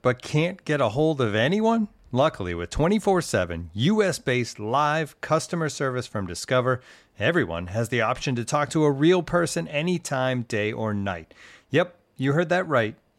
but can't get a hold of anyone luckily with 24-7 us-based live customer service from discover everyone has the option to talk to a real person anytime day or night yep you heard that right.